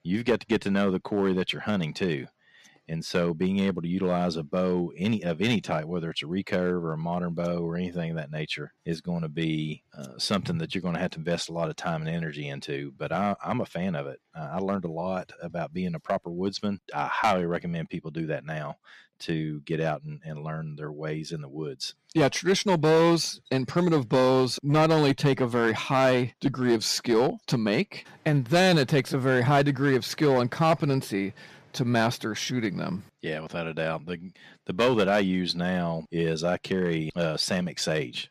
you've got to get to know the quarry that you're hunting too and so, being able to utilize a bow any of any type, whether it 's a recurve or a modern bow or anything of that nature, is going to be uh, something that you 're going to have to invest a lot of time and energy into but i 'm a fan of it. I learned a lot about being a proper woodsman. I highly recommend people do that now to get out and, and learn their ways in the woods. yeah, traditional bows and primitive bows not only take a very high degree of skill to make and then it takes a very high degree of skill and competency. To master shooting them, yeah, without a doubt. the The bow that I use now is I carry uh, a Sage.